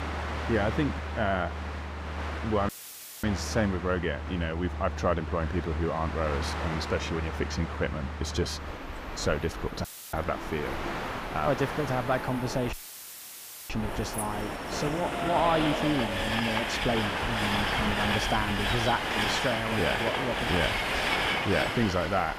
Yeah, I think, uh, well, I mean, it's the same with row you know, we've, I've tried employing people who aren't rowers and especially when you're fixing equipment, it's just so difficult to have that feel. Quite um, difficult to have that conversation of just like, so what? What are you feeling? And then they explain it, and then you kind of understand exactly straight away yeah, what, what the point yeah, is. yeah, things like that.